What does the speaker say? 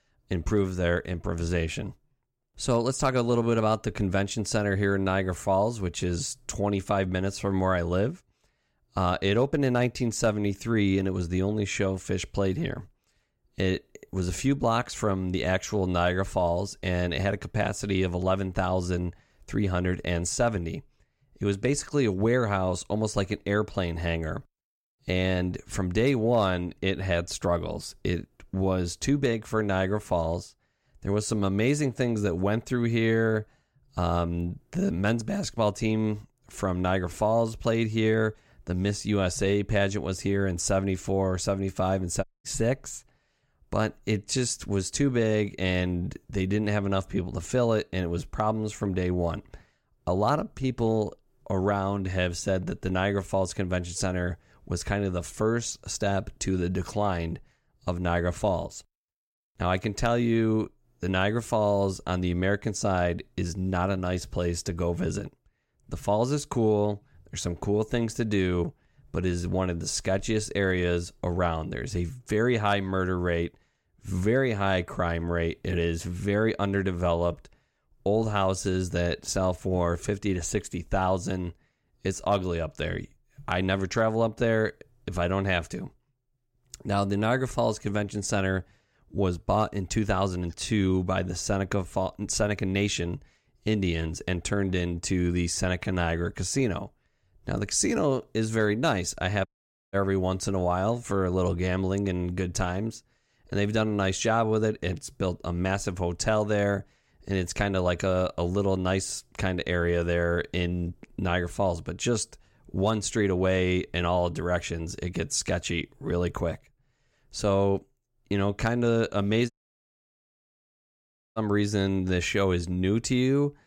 improve their improvisation. So let's talk a little bit about the convention center here in Niagara Falls, which is 25 minutes from where I live. Uh, it opened in 1973, and it was the only show Fish played here. It was a few blocks from the actual Niagara Falls, and it had a capacity of 11,370. It was basically a warehouse, almost like an airplane hangar, and from day one, it had struggles. It was too big for Niagara Falls. There was some amazing things that went through here. Um, the men's basketball team from Niagara Falls played here. The Miss USA pageant was here in '74, '75, and '76. But it just was too big, and they didn't have enough people to fill it, and it was problems from day one. A lot of people. Around have said that the Niagara Falls Convention Center was kind of the first step to the decline of Niagara Falls. Now, I can tell you, the Niagara Falls on the American side is not a nice place to go visit. The Falls is cool, there's some cool things to do, but it is one of the sketchiest areas around. There's a very high murder rate, very high crime rate, it is very underdeveloped old houses that sell for 50 to 60 thousand it's ugly up there i never travel up there if i don't have to now the niagara falls convention center was bought in 2002 by the seneca, seneca nation indians and turned into the seneca niagara casino now the casino is very nice i happen there every once in a while for a little gambling and good times and they've done a nice job with it it's built a massive hotel there and it's kind of like a, a little nice kind of area there in Niagara Falls, but just one street away in all directions, it gets sketchy really quick. So, you know, kind of amazing some reason this show is new to you,